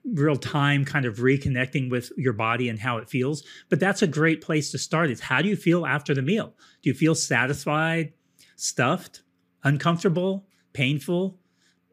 real time kind of reconnecting with your body and how it feels but that's a great place to start it's how do you feel after the meal do you feel satisfied stuffed uncomfortable painful